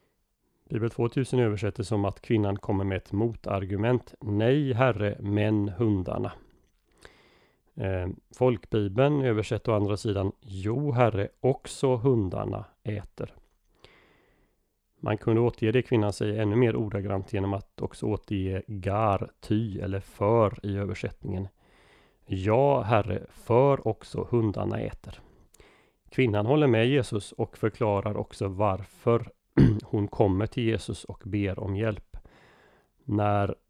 Bibeln 2000 översätter som att kvinnan kommer med ett motargument. Nej, herre, men hundarna. Folkbibeln översätter å andra sidan. Jo, herre, också hundarna äter. Man kunde återge det kvinnan säger ännu mer ordagrant genom att också återge gar, ty, eller för i översättningen. Ja, herre, för, också hundarna äter. Kvinnan håller med Jesus och förklarar också varför hon kommer till Jesus och ber om hjälp. När